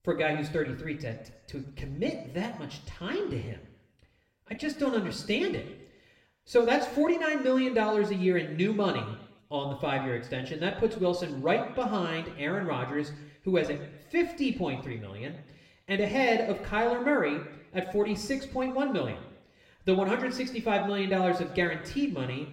for a guy who's thirty three to to commit that much time to him. I just don't understand it. So that's forty nine million dollars a year in new money on the five year extension. That puts Wilson right behind Aaron Rodgers, who has at fifty point three million, and ahead of Kyler Murray at forty six point one million. The $165 million of guaranteed money